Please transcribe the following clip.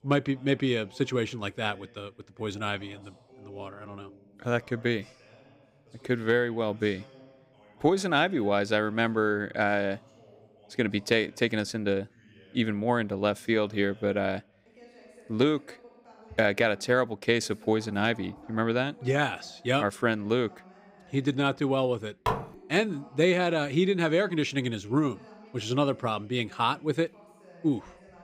Might be maybe a situation like that with the with the poison ivy in the in the water. I don't know. That could be. It could very well be. Poison ivy wise, I remember uh, it's going to be ta- taking us into even more into left field here, but uh, Luke. Uh, got a terrible case of poison ivy. You remember that? Yes. Yeah. Our friend Luke, he did not do well with it, and they had a. He didn't have air conditioning in his room, which is another problem. Being hot with it. Oof.